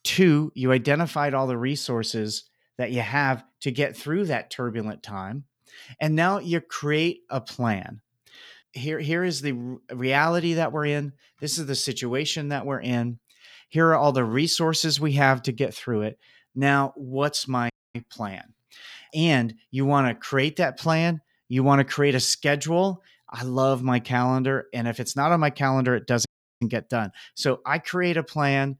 Two, you identified all the resources that you have to get through that turbulent time. And now you create a plan. Here, here is the reality that we're in. This is the situation that we're in. Here are all the resources we have to get through it. Now, what's my plan? And you want to create that plan. You want to create a schedule. I love my calendar. And if it's not on my calendar, it doesn't get done. So I create a plan.